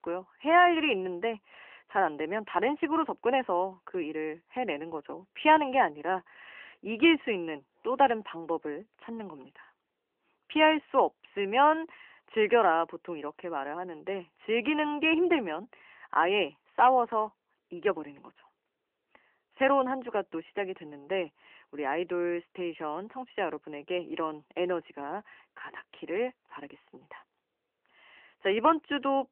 해야 할 일이 있는데 잘안 되면 다른 식으로 접근해서 그 일을 해내는 거죠. 피하는 게 아니라 이길 수 있는 또 다른 방법을 찾는 겁니다. 피할 수 없으면 즐겨라. 보통 이렇게 말을 하는데 즐기는 게 힘들면 아예 싸워서 이겨버리는 거죠. 새로운 한 주가 또 시작이 됐는데 우리 아이돌 스테이션 청취자 여러분에게 이런 에너지가 가닿기를 바라겠습니다. 자, 이번 주도